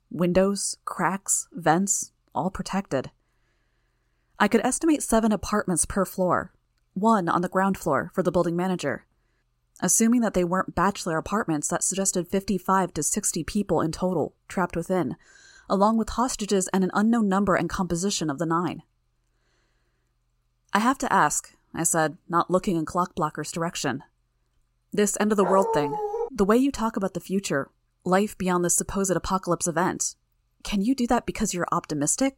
windows, cracks, vents, all protected. I could estimate seven apartments per floor, one on the ground floor for the building manager. Assuming that they weren't bachelor apartments that suggested 55 to 60 people in total trapped within, Along with hostages and an unknown number and composition of the nine. I have to ask, I said, not looking in Clockblocker's direction. This end of the world thing, the way you talk about the future, life beyond this supposed apocalypse event, can you do that because you're optimistic